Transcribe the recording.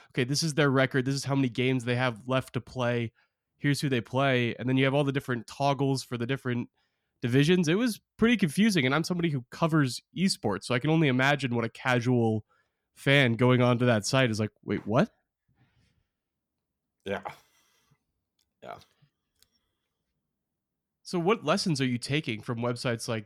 okay, this is their record, this is how many games they have left to play, here's who they play, and then you have all the different toggles for the different divisions, it was pretty confusing. And I'm somebody who covers esports, so I can only imagine what a casual Fan going onto that site is like, wait, what? Yeah, yeah. So, what lessons are you taking from websites